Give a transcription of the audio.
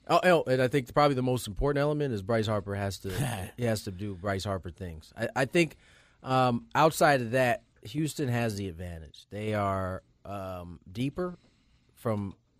Oh, and I think probably the most important element is Bryce Harper has to he has to do Bryce Harper things. I, I think um, outside of that, Houston has the advantage. They are um, deeper from